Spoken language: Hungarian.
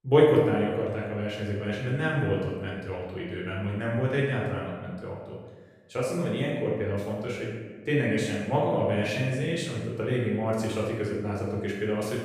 bolykottálni akarták a versenyzők a versenyzők, mert nem volt ott mentő autó időben, vagy nem volt egyáltalán ott mentő autó. És azt mondom, hogy ilyenkor például fontos, hogy ténylegesen maga a versenyzés, amit ott a végén Marci és Ati között láthatunk, és például az, hogy